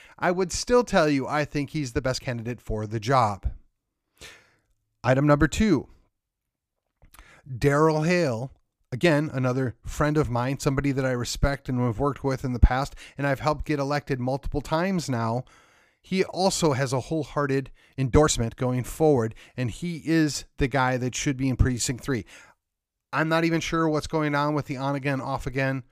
I would still tell you I think he's the best candidate for the job. Item number two daryl hale, again, another friend of mine, somebody that i respect and we've worked with in the past, and i've helped get elected multiple times now. he also has a wholehearted endorsement going forward, and he is the guy that should be in precinct 3. i'm not even sure what's going on with the on-again, off-again